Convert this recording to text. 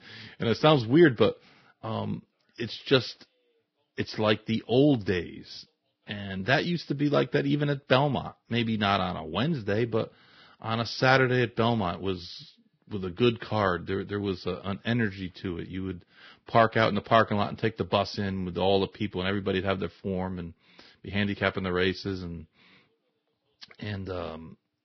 and it sounds weird, but um, it's just, it's like the old days. And that used to be like that, even at Belmont. Maybe not on a Wednesday, but on a Saturday at Belmont was with a good card. There, there was a, an energy to it. You would park out in the parking lot and take the bus in with all the people, and everybody'd have their form and be handicapping the races. And and